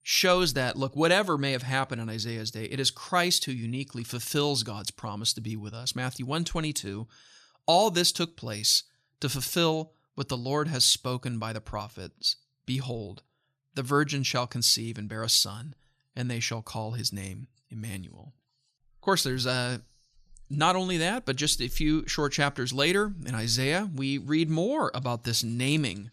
shows that look, whatever may have happened in Isaiah's day, it is Christ who uniquely fulfills God's promise to be with us. Matthew 122. All this took place to fulfill what the Lord has spoken by the prophets. Behold, the virgin shall conceive and bear a son, and they shall call his name Emmanuel. Of course, there's a not only that but just a few short chapters later in Isaiah we read more about this naming